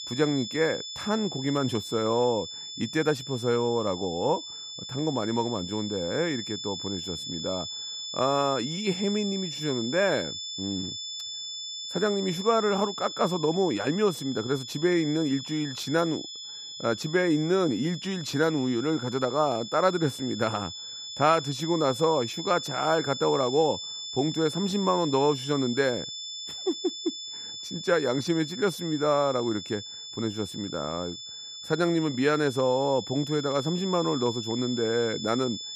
부장님께 탄 고기만 줬어요. 이때다 싶어서요라고. 탄거 많이 먹으면 안 좋은데 이렇게 또 보내 주셨습니다. 아, 이 해미 님이 주셨는데 음. 사장님이 휴가를 하루 깎아서 너무 얄미웠습니다. 그래서 집에 있는 일주일 지난, 집에 있는 일주일 지난 우유를 가져다가 따라드렸습니다. 다 드시고 나서 휴가 잘 갔다 오라고 봉투에 30만원 넣어주셨는데, 진짜 양심에 찔렸습니다. 라고 이렇게 보내주셨습니다. 사장님은 미안해서 봉투에다가 30만원을 넣어서 줬는데, 나는